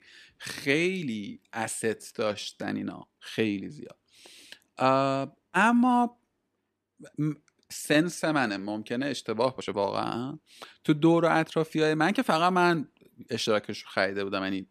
خیلی است داشتن اینا خیلی زیاد اما سنس منه ممکنه اشتباه باشه واقعا تو دور و اطرافی های من که فقط من اشتراکشو رو خریده بودم